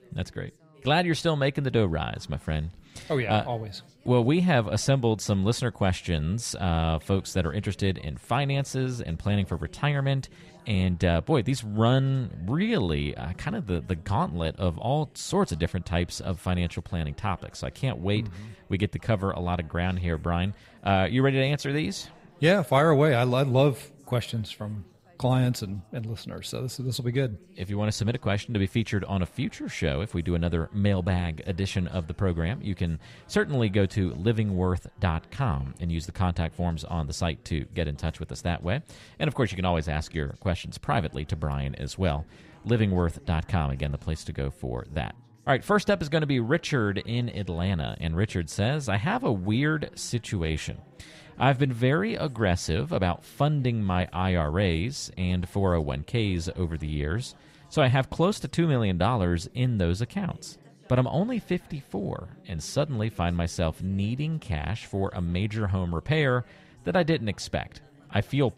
that's great. Glad you're still making the dough rise, my friend. Oh, yeah, uh, always. Well, we have assembled some listener questions, uh, folks that are interested in finances and planning for retirement. And uh, boy, these run really uh, kind of the, the gauntlet of all sorts of different types of financial planning topics. So I can't wait. Mm-hmm. We get to cover a lot of ground here, Brian. Uh, you ready to answer these? Yeah, fire away. I love questions from. Clients and, and listeners. So this this will be good. If you want to submit a question to be featured on a future show, if we do another mailbag edition of the program, you can certainly go to livingworth.com and use the contact forms on the site to get in touch with us that way. And of course you can always ask your questions privately to Brian as well. Livingworth.com again the place to go for that. All right, first up is going to be Richard in Atlanta. And Richard says, I have a weird situation. I've been very aggressive about funding my IRAs and 401ks over the years. So I have close to $2 million in those accounts. But I'm only 54 and suddenly find myself needing cash for a major home repair that I didn't expect. I feel